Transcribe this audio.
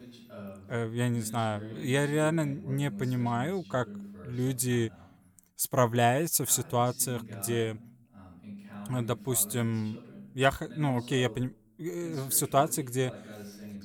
я не знаю, я реально не понимаю, как люди справляются в ситуациях, где, допустим, я... Ну, окей, я понимаю... В ситуации, где...